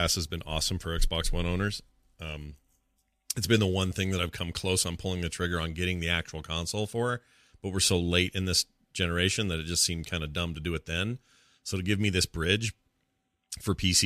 has been awesome for Xbox One owners. Um, it's been the one thing that I've come close on pulling the trigger on getting the actual console for, but we're so late in this generation that it just seemed kind of dumb to do it then. So to give me this bridge for PC